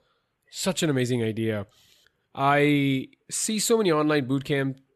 such an amazing idea. i see so many online boot, camp,